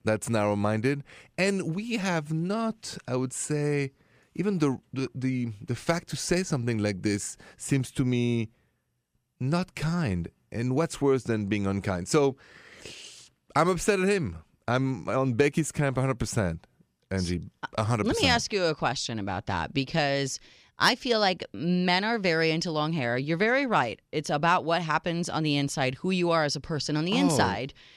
that's narrow-minded, and we have not—I would say—even the, the the the fact to say something like this seems to me not kind. And what's worse than being unkind? So I'm upset at him. I'm on Becky's camp 100 percent, Angie. 100. Let me ask you a question about that, because. I feel like men are very into long hair. You're very right. It's about what happens on the inside, who you are as a person on the oh, inside.